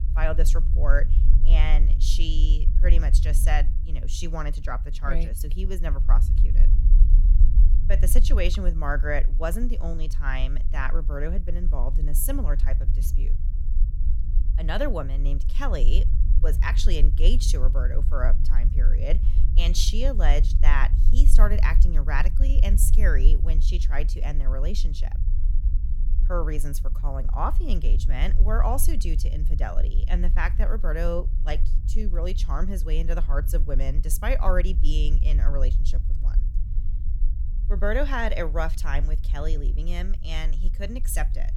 Filed this report, and she pretty much just said, you know, she wanted to drop the charges. Right. So he was never prosecuted. But the situation with Margaret wasn't the only time that Roberto had been involved in a similar type of dispute. Another woman named Kelly was actually engaged to Roberto for a time period, and she alleged that he started acting erratically and scary when she tried to end their relationship. Her reasons for calling off the engagement were also due to infidelity and the fact that Roberto liked to really charm his way into the hearts of women despite already being in a relationship with one. Roberto had a rough time with Kelly leaving him and he couldn't accept it,